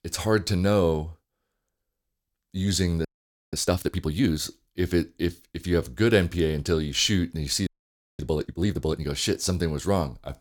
it's hard to know using the stuff that people use. If it if if you have good NPA until you shoot and you see the bullet, you believe the bullet, and you go shit, something was wrong. I